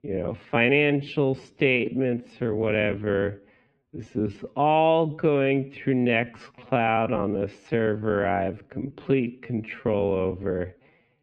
know financial statements or whatever this is all going through nextcloud on a server i have complete control over